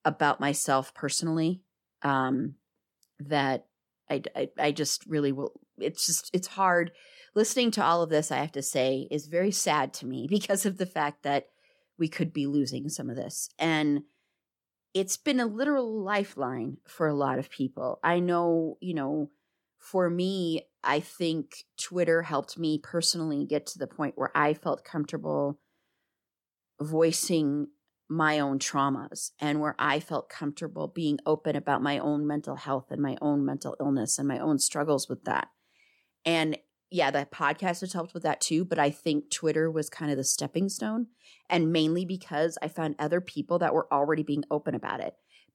about myself personally um that I, I i just really will it's just it's hard listening to all of this i have to say is very sad to me because of the fact that we could be losing some of this and it's been a literal lifeline for a lot of people i know you know for me i think twitter helped me personally get to the point where i felt comfortable voicing my own traumas and where i felt comfortable being open about my own mental health and my own mental illness and my own struggles with that and yeah, the podcast has helped with that too, but I think Twitter was kind of the stepping stone, and mainly because I found other people that were already being open about it,